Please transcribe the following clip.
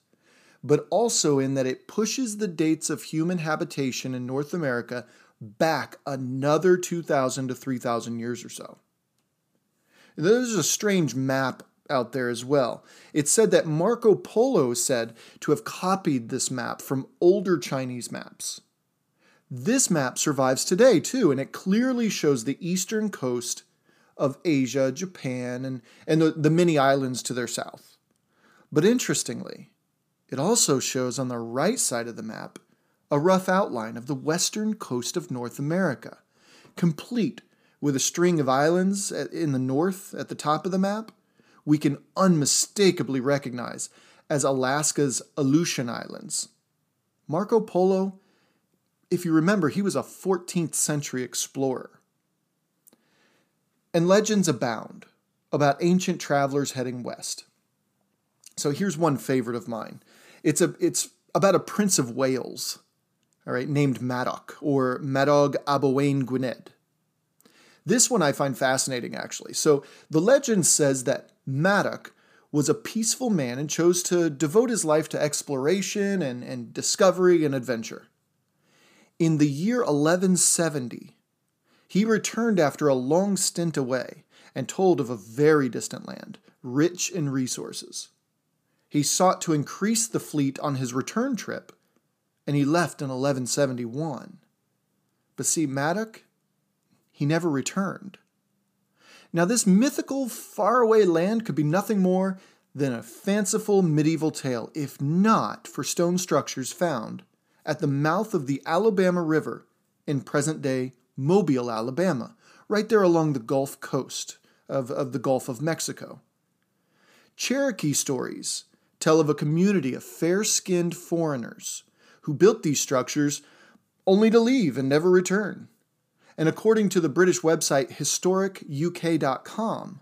but also in that it pushes the dates of human habitation in north america back another 2000 to 3000 years or so there's a strange map out there as well it said that marco polo said to have copied this map from older chinese maps this map survives today too, and it clearly shows the eastern coast of Asia, Japan, and, and the, the many islands to their south. But interestingly, it also shows on the right side of the map a rough outline of the western coast of North America, complete with a string of islands in the north at the top of the map, we can unmistakably recognize as Alaska's Aleutian Islands. Marco Polo. If you remember, he was a 14th century explorer. And legends abound about ancient travelers heading west. So here's one favorite of mine it's, a, it's about a prince of Wales all right, named Madoc, or Madog Abowain Gwynedd. This one I find fascinating, actually. So the legend says that Madoc was a peaceful man and chose to devote his life to exploration and, and discovery and adventure. In the year 1170, he returned after a long stint away and told of a very distant land, rich in resources. He sought to increase the fleet on his return trip and he left in 1171. But see, Madoc, he never returned. Now, this mythical faraway land could be nothing more than a fanciful medieval tale if not for stone structures found. At the mouth of the Alabama River in present day Mobile, Alabama, right there along the Gulf Coast of, of the Gulf of Mexico. Cherokee stories tell of a community of fair skinned foreigners who built these structures only to leave and never return. And according to the British website historicuk.com,